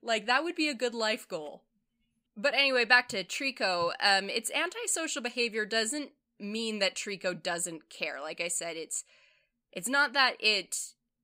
like that would be a good life goal. But anyway, back to Trico. Um it's antisocial behavior doesn't mean that Trico doesn't care. Like I said, it's it's not that it